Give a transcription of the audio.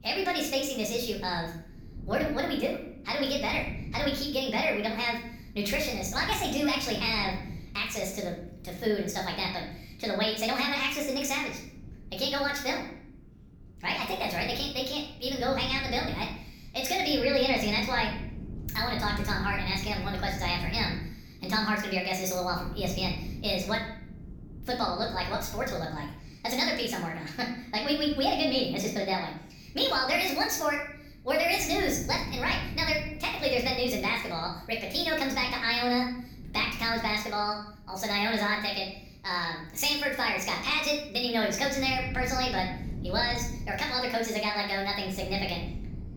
Everybody's facing this issue of where do we, what do we do? How do we get better? How do we keep getting better? We don't have nutritionists. Well, I guess they do actually have access to the to food and stuff like that, but to the weights, they don't have an access to Nick Savage. They can't go watch film, right? I think that's right. They can't. They can't even go hang out in the building I, it's going to be really interesting and that's why i want to talk to tom hart and ask him one of the questions i have for him and tom hart's going to be our guest just a little while from espn is what football will look like what sports will look like that's another piece i'm working on like we, we, we had a good meeting let's just put it that way meanwhile there is one sport where there is news left and right now there Technically, there's been news in basketball. Rick Patino comes back to Iona, back to college basketball. Also, in Iona's a hot ticket. Um, Samford fired Scott Paget. Didn't even know he was coaching there personally, but he was. There were a couple other coaches that got let go. Nothing significant.